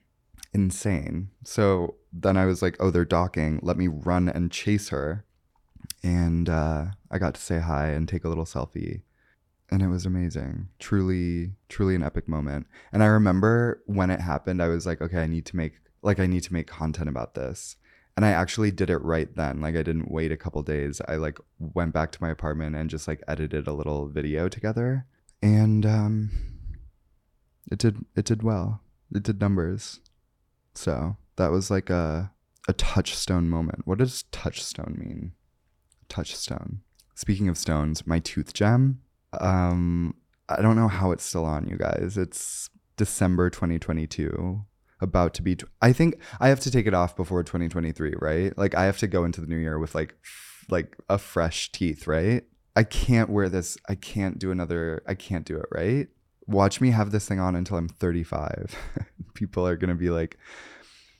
insane so then I was like oh they're docking let me run and chase her and uh, I got to say hi and take a little selfie and it was amazing truly truly an epic moment and I remember when it happened I was like okay I need to make like I need to make content about this and I actually did it right then like I didn't wait a couple of days I like went back to my apartment and just like edited a little video together and um, it did it did well it did numbers. So that was like a, a touchstone moment. What does touchstone mean? Touchstone. Speaking of stones, my tooth gem um, I don't know how it's still on you guys. It's December 2022 about to be tw- I think I have to take it off before 2023, right? Like I have to go into the new year with like f- like a fresh teeth, right? I can't wear this. I can't do another I can't do it right? Watch me have this thing on until I'm 35. People are going to be like,